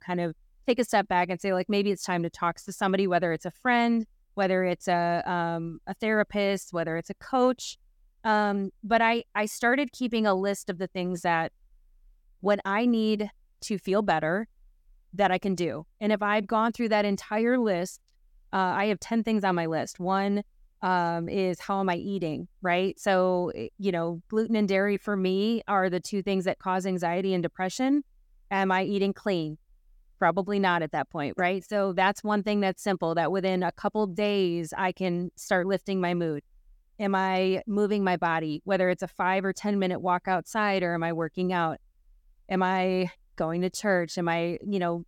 kind of Take a step back and say, like, maybe it's time to talk to somebody. Whether it's a friend, whether it's a um, a therapist, whether it's a coach. Um, but I I started keeping a list of the things that when I need to feel better that I can do. And if I've gone through that entire list, uh, I have ten things on my list. One um, is how am I eating? Right. So you know, gluten and dairy for me are the two things that cause anxiety and depression. Am I eating clean? probably not at that point right so that's one thing that's simple that within a couple of days i can start lifting my mood am i moving my body whether it's a five or ten minute walk outside or am i working out am i going to church am i you know